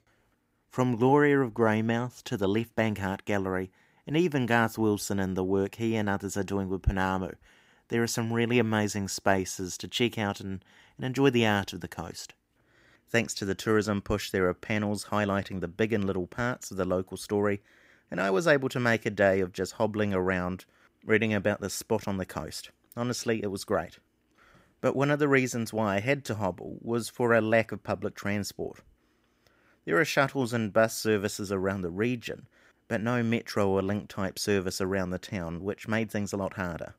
from Gloria of Greymouth to the Left Bank Art Gallery, and even Garth Wilson and the work he and others are doing with Panamo. There are some really amazing spaces to check out and, and enjoy the art of the coast, thanks to the tourism push. There are panels highlighting the big and little parts of the local story and i was able to make a day of just hobbling around reading about the spot on the coast honestly it was great but one of the reasons why i had to hobble was for a lack of public transport there are shuttles and bus services around the region but no metro or link type service around the town which made things a lot harder